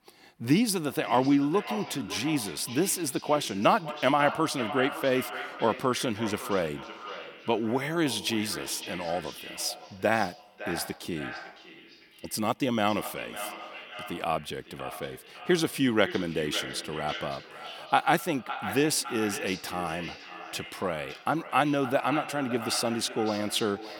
these are the things are we looking to jesus this is the question not am i a person of great faith or a person who's afraid but where is jesus in all of this that is the key. It's not the amount of faith, but the object of our faith. Here's a few recommendations to wrap up. I, I think this is a time to pray. I'm, I know that I'm not trying to give the Sunday school answer.